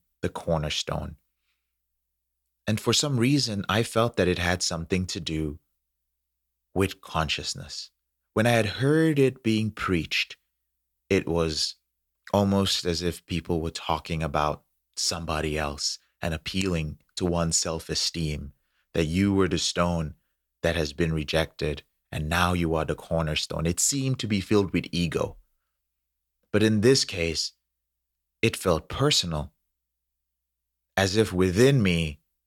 the cornerstone. And for some reason, I felt that it had something to do. With consciousness. When I had heard it being preached, it was almost as if people were talking about somebody else and appealing to one's self esteem that you were the stone that has been rejected and now you are the cornerstone. It seemed to be filled with ego. But in this case, it felt personal, as if within me